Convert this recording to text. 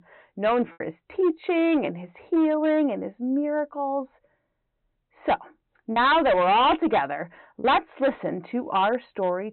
known for his teaching and his healing and his miracles. So, now that we're all together, let's listen to our story